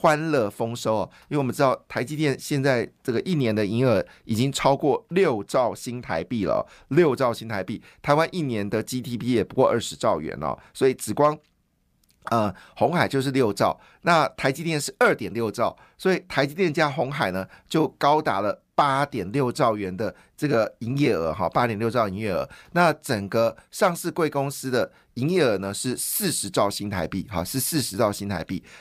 欢乐丰收哦，因为我们知道台积电现在这个一年的营业额已经超过六兆新台币了、哦，六兆新台币，台湾一年的 GTP 也不过二十兆元哦，所以紫光呃红海就是六兆，那台积电是二点六兆，所以台积电加红海呢就高达了八点六兆元的这个营业额哈，八点六兆营业额，那整个上市贵公司的。营业额呢是四十兆新台币，哈、啊，是四十兆新台币